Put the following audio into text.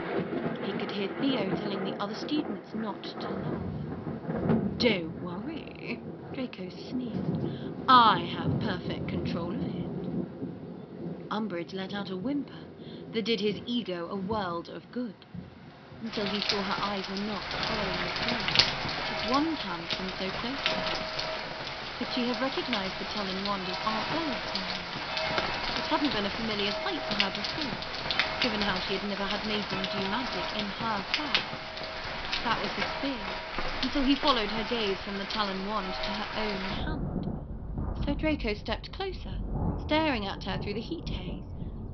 He could hear Theo telling the other students not to laugh. Don't worry, Draco sneered. I have perfect control of it. Umbridge let out a whimper that did his ego a world of good, until he saw her eyes were not following the flame, but his wand-hand from so close to her. Could she have recognised the Talon wand as Aunt Bella's somehow? It hadn't been a familiar sight to her before, given how she had never had made them do magic in her class. That was his fear. Until he followed her gaze from the talon wand to her own hand. So Draco stepped closer, staring at her through the heat haze,